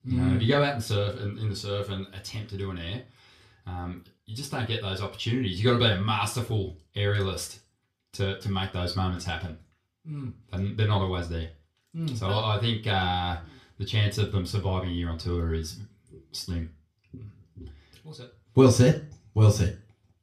mm. know, if you go out and surf, and, in the surf and attempt to do an air, um, you just don't get those opportunities. You've got to be a masterful aerialist. To, to make those moments happen, mm. and they're not always there, mm, so I think uh, the chance of them surviving a year on tour is slim. Well said. Well said. Well said.